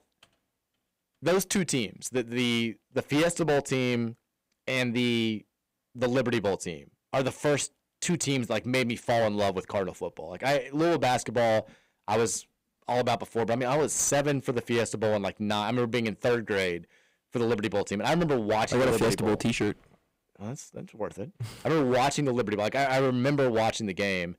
Those two teams, the, the the Fiesta Bowl team and the the Liberty Bowl team, are the first two teams that like made me fall in love with Cardinal football. Like I Louisville basketball, I was all about before, but I mean, I was seven for the Fiesta Bowl and like nine. I remember being in third grade for the Liberty Bowl team, and I remember watching. I got the Liberty a Fiesta Bowl, Bowl T-shirt. Well, that's that's worth it. I remember watching the Liberty Bowl. Like I, I remember watching the game,